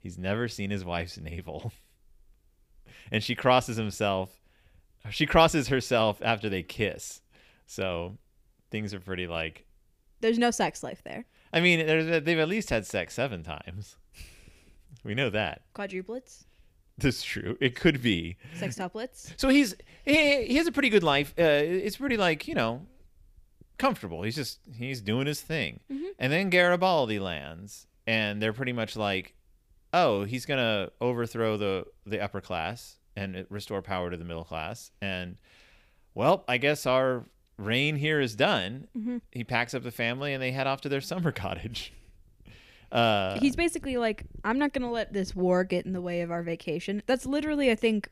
he's never seen his wife's navel and she crosses himself she crosses herself after they kiss so things are pretty like there's no sex life there i mean they've at least had sex seven times we know that. quadruplets this is true it could be Sex so he's he, he has a pretty good life uh, it's pretty like you know comfortable he's just he's doing his thing mm-hmm. and then garibaldi lands and they're pretty much like oh he's going to overthrow the, the upper class and restore power to the middle class and well i guess our reign here is done mm-hmm. he packs up the family and they head off to their summer cottage uh, he's basically like, I'm not gonna let this war get in the way of our vacation. That's literally, I think,